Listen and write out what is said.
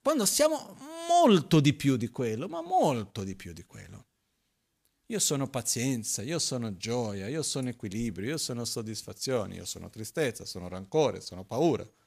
quando siamo molto di più di quello, ma molto di più di quello. Io sono pazienza, io sono gioia, io sono equilibrio, io sono soddisfazione, io sono tristezza, sono rancore, sono paura.